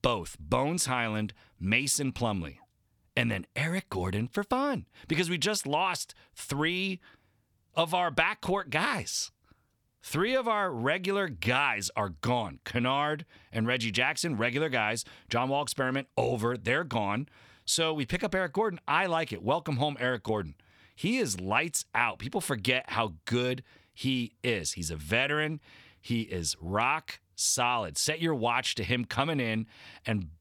both Bones Highland, Mason Plumley, and then Eric Gordon for fun because we just lost three of our backcourt guys. Three of our regular guys are gone Kennard and Reggie Jackson, regular guys. John Wall experiment over. They're gone. So we pick up Eric Gordon. I like it. Welcome home, Eric Gordon. He is lights out. People forget how good he is. He's a veteran, he is rock. Solid. Set your watch to him coming in and